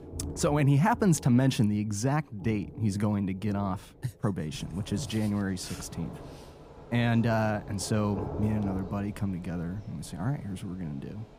so when he happens to mention the exact date he's going to get off probation which is january 16th and, uh, and so me and another buddy come together and we say all right here's what we're going to do